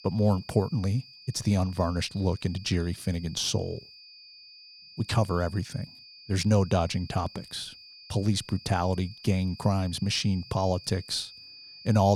but more importantly, it's the unvarnished look into Jerry Finnegan's soul. We cover everything. There's no dodging topics police brutality, gang crimes, machine politics, and all